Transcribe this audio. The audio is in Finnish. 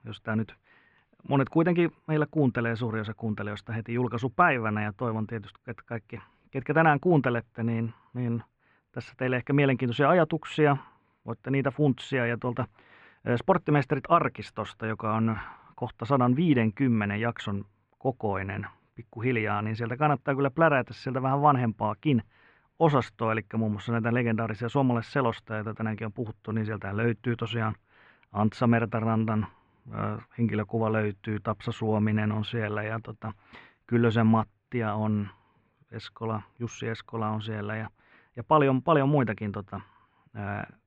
jos tämä nyt monet kuitenkin meillä kuuntelee, suuri osa kuuntelijoista heti julkaisupäivänä ja toivon tietysti, että kaikki, ketkä tänään kuuntelette, niin, niin, tässä teille ehkä mielenkiintoisia ajatuksia, voitte niitä funtsia ja tuolta Sporttimeisterit arkistosta, joka on kohta 150 jakson kokoinen pikkuhiljaa, niin sieltä kannattaa kyllä plärätä sieltä vähän vanhempaakin osastoa, eli muun muassa näitä legendaarisia suomalaiselostajia, joita tänäänkin on puhuttu, niin sieltä löytyy tosiaan Antsa Äh, henkilökuva löytyy, Tapsa Suominen on siellä ja tota, Kyllösen Mattia on, Eskola, Jussi Eskola on siellä ja, ja paljon, paljon muitakin tota, äh,